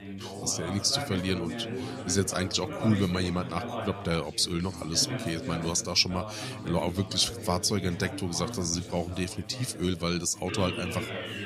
Hast ja nichts zu verlieren und ist jetzt eigentlich auch cool, wenn man jemand nachguckt, ob, der, ob das Öl noch alles okay ist. Ich meine, du hast auch schon mal auch wirklich Fahrzeuge entdeckt wo du gesagt, also sie brauchen definitiv Öl, weil das Auto halt einfach